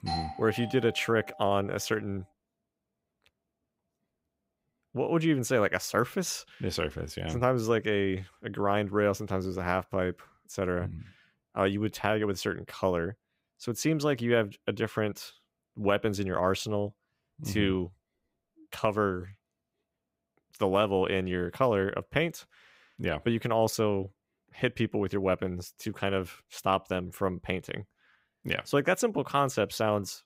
mm-hmm. if you did a trick on a certain, what would you even say like a surface? A surface, yeah. Sometimes it's like a, a grind rail. Sometimes it's a half pipe, etc. Mm-hmm. Uh, you would tag it with a certain color. So it seems like you have a different weapons in your arsenal mm-hmm. to cover the level in your color of paint. Yeah. But you can also hit people with your weapons to kind of stop them from painting. Yeah. So, like, that simple concept sounds